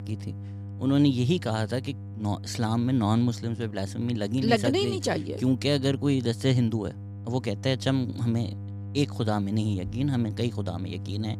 کی تھی انہوں نے یہی کہا تھا کہ اسلام میں نان مسلم لگنی چاہیے کیونکہ اگر کوئی جیسے ہندو ہے وہ کہتا ہے چم ہمیں ایک خدا میں نہیں یقین ہمیں کئی خدا میں یقین ہے